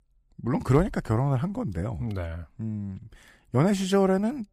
물론 그러니까 결혼을 한 건데요 네. 음 연애 시절에는